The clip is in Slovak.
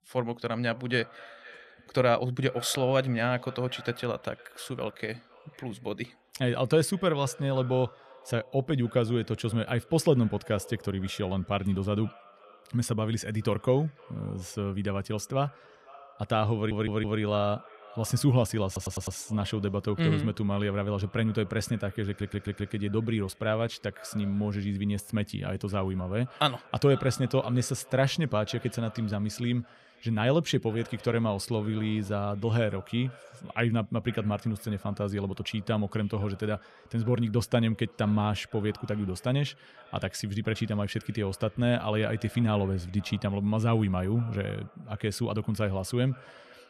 formou, ktorá mňa bude, ktorá bude oslovať mňa ako toho čitateľa, tak sú veľké plus body. Hej, ale to je super vlastne, lebo sa opäť ukazuje to, čo sme aj v poslednom podcaste, ktorý vyšiel len pár dní dozadu, my sa bavili s editorkou z vydavateľstva a tá hovorila vlastne súhlasila s našou debatou, ktorú mm-hmm. sme tu mali a vravila, že pre ňu to je presne také, že keď je dobrý rozprávač, tak s ním môže ísť vyniesť smeti. A je to zaujímavé. Ano. A to je presne to. A mne sa strašne páči, keď sa nad tým zamyslím, že najlepšie poviedky, ktoré ma oslovili za dlhé roky, aj napríklad Martinu cene fantázie, lebo to čítam, okrem toho, že teda ten zborník dostanem, keď tam máš poviedku, tak ju dostaneš a tak si vždy prečítam aj všetky tie ostatné, ale ja aj tie finálové vždy čítam, lebo ma zaujímajú, že aké sú a dokonca aj hlasujem.